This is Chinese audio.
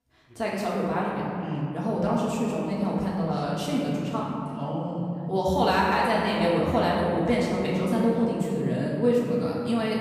在一个小酒吧里面，嗯，然后我当时去的时候，那天我碰到了 Shame 的主唱，哦，我后来还在那边，我后来我,我变成了每周三都固定去的人，为什么呢？因为